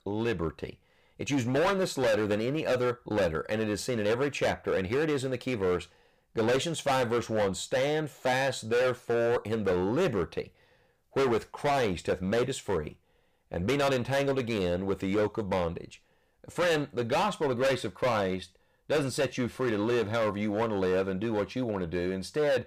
liberty. It's used more in this letter than any other letter, and it is seen in every chapter. And here it is in the key verse Galatians 5, verse 1 Stand fast, therefore, in the liberty wherewith Christ hath made us free, and be not entangled again with the yoke of bondage. Friend, the gospel of the grace of Christ doesn't set you free to live however you want to live and do what you want to do. Instead,